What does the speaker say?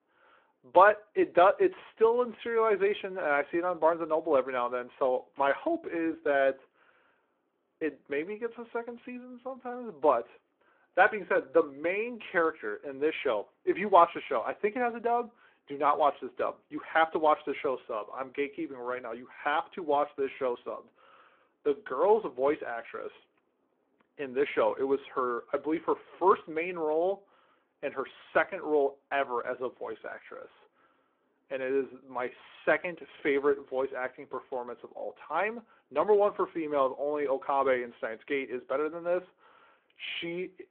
but it does. It's still in serialization, and I see it on Barnes and Noble every now and then. So my hope is that it maybe gets a second season sometimes, but. That being said, the main character in this show, if you watch the show, I think it has a dub, do not watch this dub. You have to watch this show sub. I'm gatekeeping right now. You have to watch this show subbed. The girl's voice actress in this show, it was her I believe her first main role and her second role ever as a voice actress. And it is my second favorite voice acting performance of all time. Number 1 for females only, Okabe in Steins Gate is better than this. She